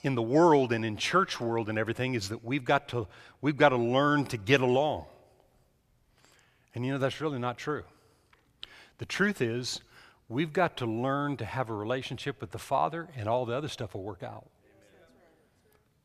in the world and in church world and everything is that we've got to we've got to learn to get along and you know that's really not true the truth is we've got to learn to have a relationship with the father and all the other stuff will work out